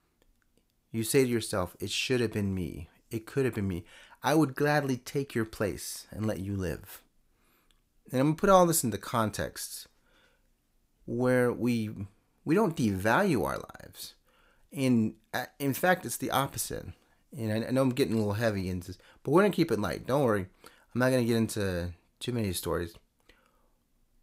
You say to yourself, "It should have been me. It could have been me. I would gladly take your place and let you live." And I'm gonna put all this into context where we we don't devalue our lives. In in fact, it's the opposite. And I know I'm getting a little heavy in this, but we're gonna keep it light. Don't worry. I'm not gonna get into too many stories,